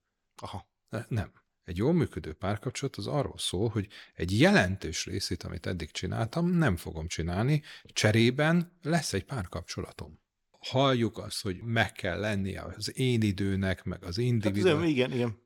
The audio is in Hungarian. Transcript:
Aha. Nem. Egy jól működő párkapcsolat az arról szól, hogy egy jelentős részét, amit eddig csináltam, nem fogom csinálni, cserében lesz egy párkapcsolatom. Halljuk azt, hogy meg kell lennie az én időnek, meg az individuális. Hát igen, igen,